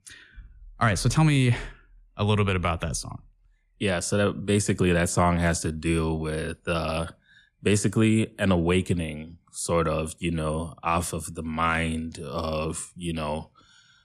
right. So tell me a little bit about that song. Yeah, so that basically that song has to do with uh, basically an awakening sort of, you know, off of the mind of, you know,